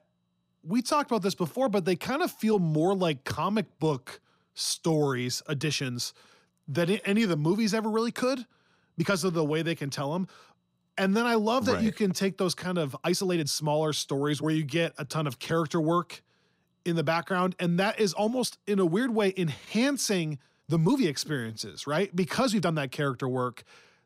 we talked about this before but they kind of feel more like comic book stories additions than any of the movies ever really could because of the way they can tell them and then I love that right. you can take those kind of isolated smaller stories where you get a ton of character work in the background and that is almost in a weird way enhancing the movie experiences, right? Because we've done that character work,